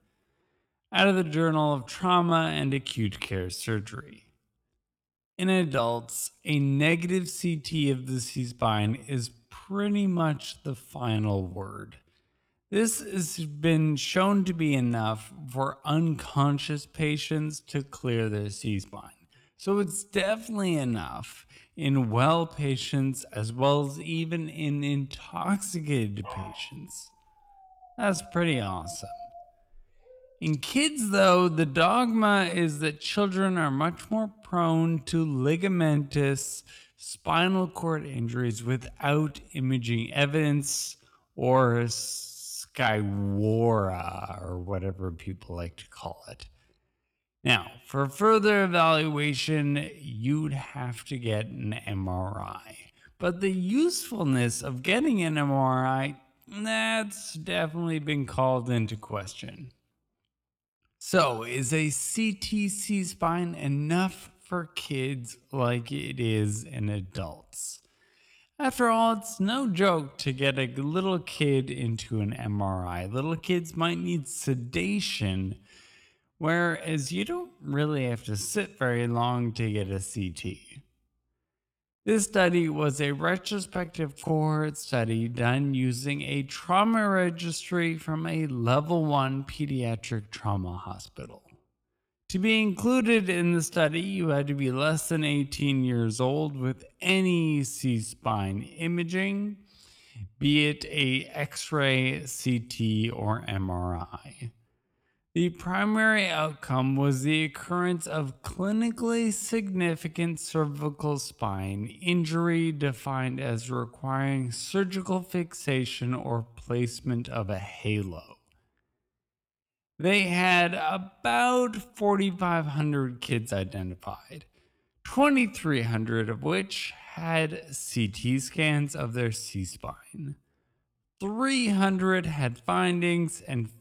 out of the Journal of Trauma and Acute Care Surgery. In adults, a negative CT of the C spine is pretty much the final word. This has been shown to be enough for unconscious patients to clear their C spine. So it's definitely enough in well patients as well as even in intoxicated patients. That's pretty awesome. In kids, though, the dogma is that children are much more prone to ligamentous spinal cord injuries without imaging evidence or skywara or whatever people like to call it. Now, for further evaluation, you'd have to get an MRI. But the usefulness of getting an MRI, that's definitely been called into question. So, is a CTC spine enough for kids like it is in adults? After all, it's no joke to get a little kid into an MRI. Little kids might need sedation whereas you don't really have to sit very long to get a ct this study was a retrospective cohort study done using a trauma registry from a level one pediatric trauma hospital to be included in the study you had to be less than 18 years old with any c spine imaging be it a x-ray ct or mri the primary outcome was the occurrence of clinically significant cervical spine injury defined as requiring surgical fixation or placement of a halo they had about 4500 kids identified 2300 of which had CT scans of their C spine. 300 had findings, and